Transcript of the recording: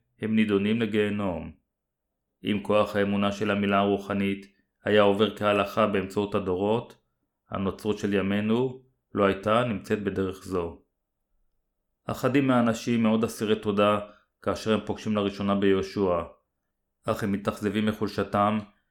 הם נידונים לגיהנום. אם כוח האמונה של המילה הרוחנית היה עובר כהלכה באמצעות הדורות, הנוצרות של ימינו לא הייתה נמצאת בדרך זו. אחדים מהאנשים מאוד אסירי תודה כאשר הם פוגשים לראשונה ביהושע. אך הם מתאכזבים מחולשתם